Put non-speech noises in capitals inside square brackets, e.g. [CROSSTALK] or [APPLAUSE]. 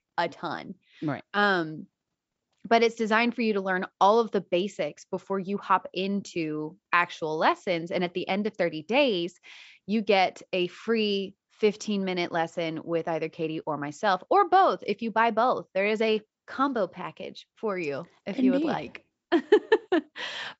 a ton right. um but it's designed for you to learn all of the basics before you hop into actual lessons and at the end of 30 days you get a free 15 minute lesson with either katie or myself or both if you buy both there is a combo package for you if Indeed. you would like [LAUGHS]